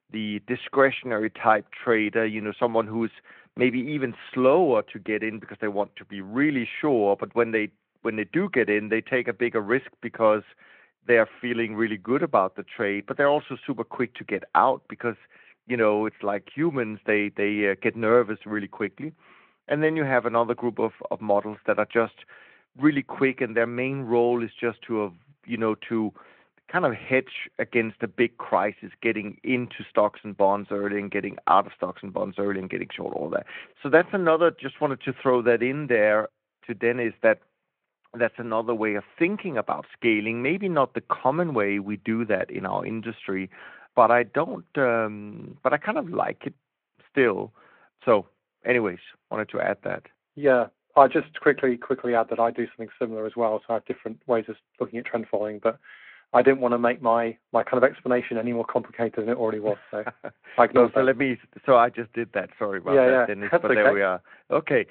the discretionary type trader, you know, someone who's maybe even slower to get in because they want to be really sure. but when they when they do get in, they take a bigger risk because they are feeling really good about the trade. but they're also super quick to get out because, you know, it's like humans they they uh, get nervous really quickly. And then you have another group of of models that are just really quick, and their main role is just to of av- you know to, Kind of hedge against a big crisis, getting into stocks and bonds early, and getting out of stocks and bonds early, and getting short all that. So that's another. Just wanted to throw that in there to Dennis. That that's another way of thinking about scaling. Maybe not the common way we do that in our industry, but I don't. um But I kind of like it still. So, anyways, wanted to add that. Yeah, I just quickly quickly add that I do something similar as well. So I have different ways of looking at trend following, but i didn't want to make my, my kind of explanation any more complicated than it already was so, I no, so let me so i just did that sorry about yeah, that. Yeah. Dennis, That's but okay. there we are okay